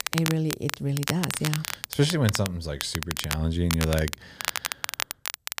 It really, it really does. Yeah. Especially when something's like super challenging, and you're like